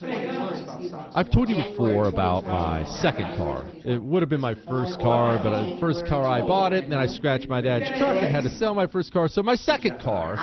I've told you before about my second car. It would have been my first car, but the first car I bought it, and then I scratched my dad's truck and had to sell my first car. So, my second car